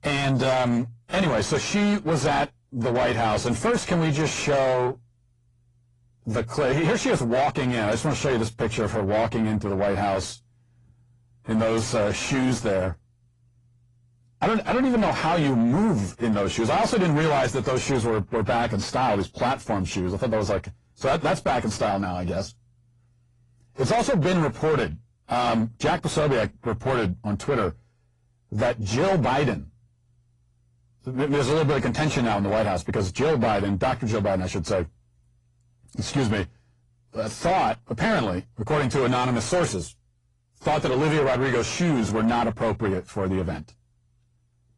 And um, anyway, so she was at the White House. And first, can we just show? The clay here she is walking in I just want to show you this picture of her walking into the White House in those uh, shoes there I don't I don't even know how you move in those shoes I also didn't realize that those shoes were, were back in style these platform shoes I thought that was like so that, that's back in style now I guess it's also been reported um, Jack Posobiec reported on Twitter that Jill Biden there's a little bit of contention now in the White House because Jill Biden dr Jill Biden I should say Excuse me, thought apparently, according to anonymous sources, thought that Olivia Rodrigo's shoes were not appropriate for the event.